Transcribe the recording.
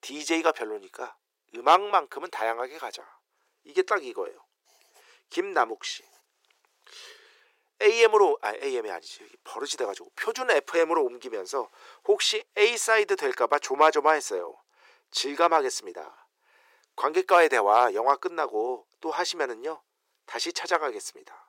DJ가 별로니까 음악만큼은 다양하게 가자. 이게 딱 이거예요. 김남욱씨. AM으로 아 AM이 아니죠. 버릇이 돼가지고 표준 FM으로 옮기면서 혹시 A 사이드 될까봐 조마조마했어요. 질감하겠습니다. 관객과의 대화 영화 끝나고 또 하시면은요. 다시 찾아가겠습니다.